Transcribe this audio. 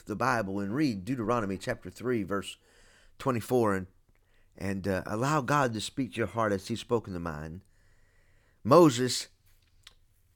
the Bible and read Deuteronomy chapter 3 verse 24 and and uh, allow God to speak to your heart as he spoke in the mind. Moses